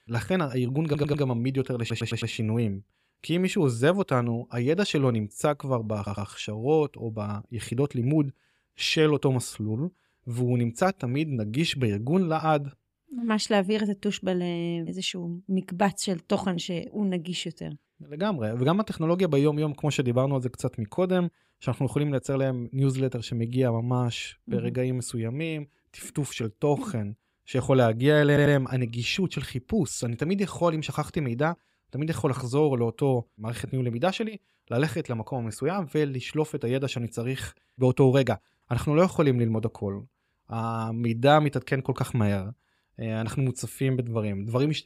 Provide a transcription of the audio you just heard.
לכן הארגון גם עמיד יותר לשינויים. כי אם מישהו עוזב אותנו, הידע שלו נמצא כבר בהכשרות או ביחידות לימוד של אותו מסלול, והוא נמצא תמיד נגיש בארגון לעד. ממש להעביר איזה טושבע בל... לאיזשהו מקבץ של תוכן שהוא נגיש יותר. לגמרי, וגם הטכנולוגיה ביום יום, כמו שדיברנו על זה קצת מקודם, שאנחנו יכולים לייצר להם ניוזלטר שמגיע ממש ברגעים מסוימים, טפטוף של תוכן שיכול להגיע אליהם, הנגישות של חיפוש, אני תמיד יכול, אם שכחתי מידע, תמיד יכול לחזור לאותו מערכת ניהול למידה שלי, ללכת למקום המסוים ולשלוף את הידע שאני צריך באותו רגע. אנחנו לא יכולים ללמוד הכל, המידע מתעדכן כל כך מהר. אנחנו מוצפים בדברים, דברים